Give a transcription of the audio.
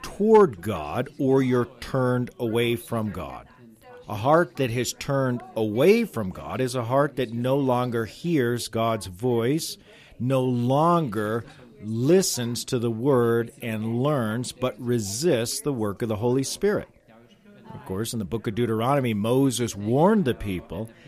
toward God or you're turned away from God. A heart that has turned away from God is a heart that no longer hears God's voice, no longer listens to the Word and learns, but resists the work of the Holy Spirit. Of course, in the book of Deuteronomy, Moses warned the people